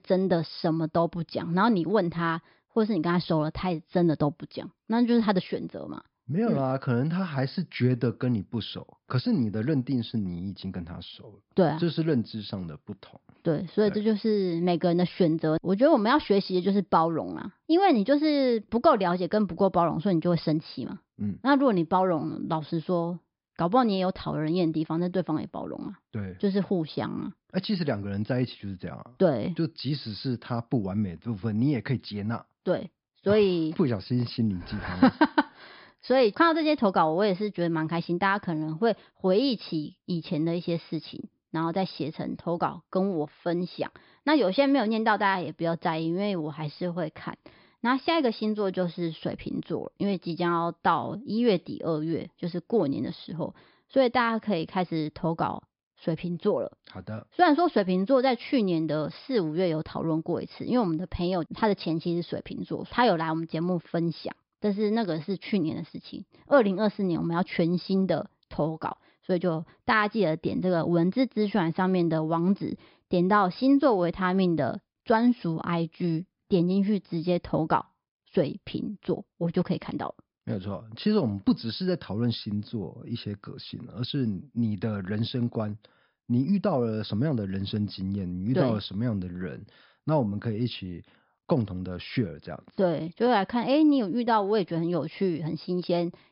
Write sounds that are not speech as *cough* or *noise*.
真的什么都不讲。然后你问他，或是你跟他熟了，他也真的都不讲。那就是他的选择嘛。没有啦、啊，可能他还是觉得跟你不熟、嗯，可是你的认定是你已经跟他熟了，对、啊，这、就是认知上的不同。对，所以这就是每个人的选择。我觉得我们要学习的就是包容啊，因为你就是不够了解，跟不够包容，所以你就会生气嘛。嗯，那如果你包容，老实说，搞不好你也有讨人厌的地方，但对方也包容啊。对，就是互相啊。哎、啊，其实两个人在一起就是这样啊。对，就即使是他不完美的部分，你也可以接纳。对，所以 *laughs* 不小心心灵鸡汤。所以看到这些投稿，我也是觉得蛮开心。大家可能会回忆起以前的一些事情，然后再写成投稿跟我分享。那有些没有念到，大家也不要在意，因为我还是会看。那下一个星座就是水瓶座，因为即将要到一月底二月，就是过年的时候，所以大家可以开始投稿水瓶座了。好的，虽然说水瓶座在去年的四五月有讨论过一次，因为我们的朋友他的前妻是水瓶座，他有来我们节目分享。但是那个是去年的事情，二零二四年我们要全新的投稿，所以就大家记得点这个文字资讯上面的网址，点到星座维他命的专属 IG，点进去直接投稿，水瓶座我就可以看到没有错，其实我们不只是在讨论星座一些个性，而是你的人生观，你遇到了什么样的人生经验，你遇到了什么样的人，那我们可以一起。共同的 share 这样子，对，就来看，哎、欸，你有遇到，我也觉得很有趣、很新鲜